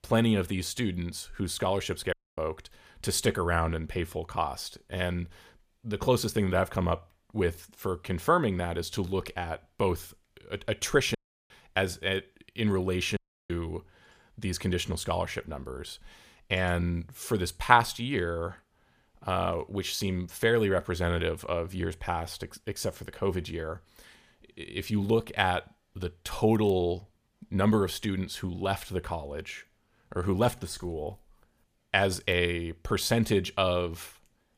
plenty of these students whose scholarships get revoked to stick around and pay full cost. And the closest thing that I've come up with for confirming that is to look at both attrition as at, in relation these conditional scholarship numbers. And for this past year, uh, which seem fairly representative of years past, ex- except for the COVID year, if you look at the total number of students who left the college, or who left the school, as a percentage of